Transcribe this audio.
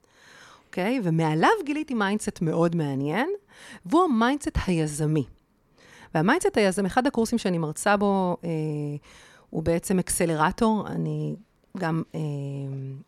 אוקיי? ומעליו גיליתי מיינדסט מאוד מעניין, והוא המיינדסט היזמי. והמייצט היזם, אחד הקורסים שאני מרצה בו אה, הוא בעצם אקסלרטור, אני גם אה,